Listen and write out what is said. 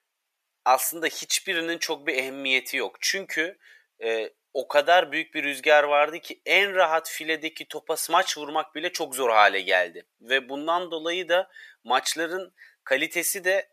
...aslında hiçbirinin çok bir ehemmiyeti yok. Çünkü... O kadar büyük bir rüzgar vardı ki en rahat filedeki topa smaç vurmak bile çok zor hale geldi. Ve bundan dolayı da maçların kalitesi de